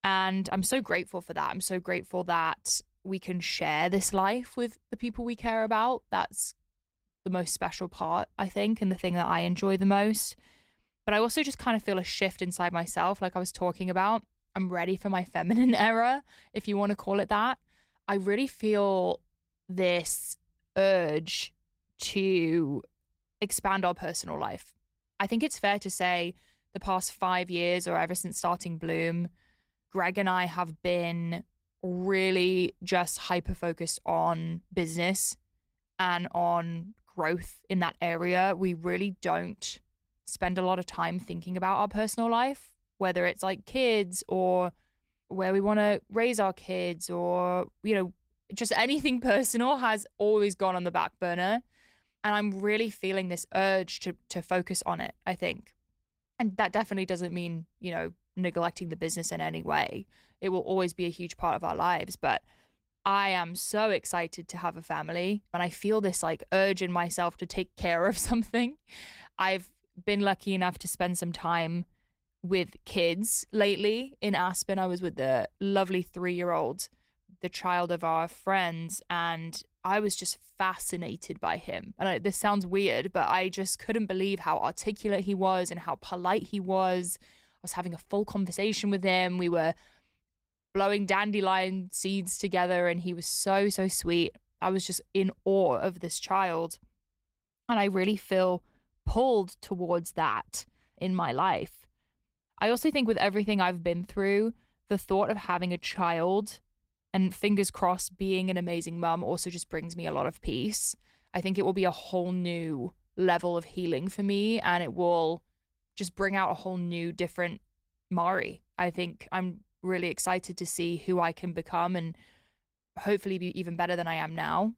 And I'm so grateful for that. I'm so grateful that we can share this life with the people we care about. That's the most special part, I think, and the thing that I enjoy the most. But I also just kind of feel a shift inside myself, like I was talking about. I'm ready for my feminine era, if you want to call it that. I really feel this. Urge to expand our personal life. I think it's fair to say the past five years or ever since starting Bloom, Greg and I have been really just hyper focused on business and on growth in that area. We really don't spend a lot of time thinking about our personal life, whether it's like kids or where we want to raise our kids or, you know, just anything personal has always gone on the back burner and i'm really feeling this urge to, to focus on it i think and that definitely doesn't mean you know neglecting the business in any way it will always be a huge part of our lives but i am so excited to have a family and i feel this like urge in myself to take care of something i've been lucky enough to spend some time with kids lately in aspen i was with the lovely 3 year old the child of our friends, and I was just fascinated by him. And this sounds weird, but I just couldn't believe how articulate he was and how polite he was. I was having a full conversation with him. We were blowing dandelion seeds together, and he was so, so sweet. I was just in awe of this child. And I really feel pulled towards that in my life. I also think with everything I've been through, the thought of having a child. And fingers crossed, being an amazing mum also just brings me a lot of peace. I think it will be a whole new level of healing for me and it will just bring out a whole new, different Mari. I think I'm really excited to see who I can become and hopefully be even better than I am now.